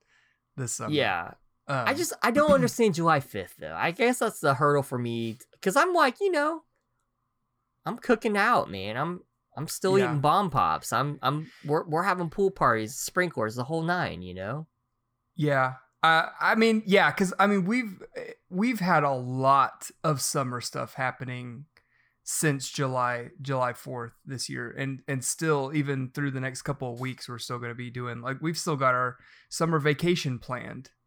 this summer yeah um, i just i don't understand july 5th though i guess that's the hurdle for me because i'm like you know i'm cooking out man i'm I'm still yeah. eating bomb pops. I'm I'm we're we're having pool parties, sprinklers, the whole nine, you know. Yeah. Uh I mean, yeah, cuz I mean, we've we've had a lot of summer stuff happening since July, July 4th this year and and still even through the next couple of weeks we're still going to be doing. Like we've still got our summer vacation planned